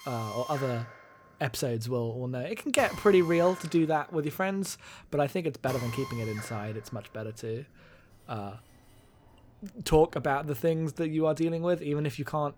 uh, or other episodes will all know, it can get pretty real to do that with your friends. But I think it's better than keeping it inside. It's much better to uh, talk about the things that you are dealing with, even if you can't